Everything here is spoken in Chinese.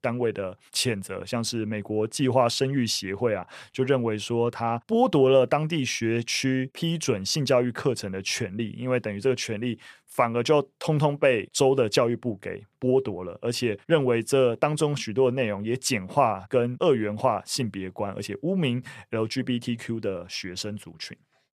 单位的谴责，像是美国计划生育协会啊，就认为说他剥夺了当地学区批准性教育课程的权利，因为等于这个权利反而就通通被州的教育部给剥夺了，而且认为这当中许多的内容也。简化跟二元化性别观，而且污名 LGBTQ 的学生族群